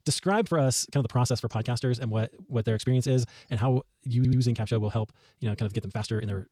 describe for us kind of the process for podcasters and what what their experience is and how using CapShow will help you know kind of get them faster in their